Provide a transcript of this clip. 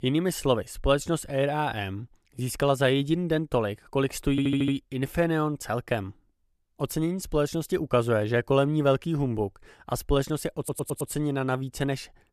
Jinými slovy, společnost ARM získala za jediný den tolik, kolik stojí Infineon celkem. Ocenění společnosti ukazuje, že je kolem ní velký humbuk a společnost je oceněna na více než